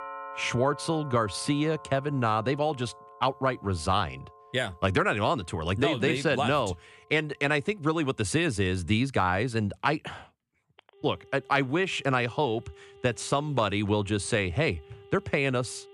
Schwartzel, Garcia, Kevin nah they have all just outright resigned. Yeah, like they're not even on the tour. Like they—they no, said left. no. And and I think really what this is is these guys. And I look. I, I wish and I hope that somebody will just say, "Hey, they're paying us